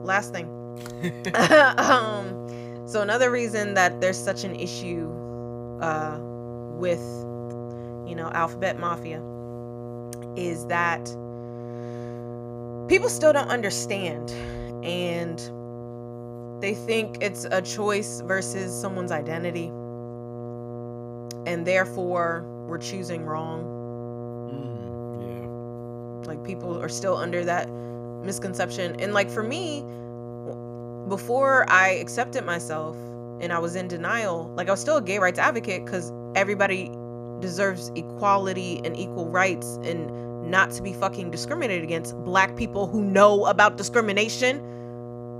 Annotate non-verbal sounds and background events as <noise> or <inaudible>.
last thing. <laughs> <laughs> um so another reason that there's such an issue uh with you know, alphabet mafia is that people still don't understand and they think it's a choice versus someone's identity and therefore we're choosing wrong. Mm, yeah. Like people are still under that misconception. And like for me, before I accepted myself and I was in denial, like I was still a gay rights advocate because everybody deserves equality and equal rights and not to be fucking discriminated against black people who know about discrimination.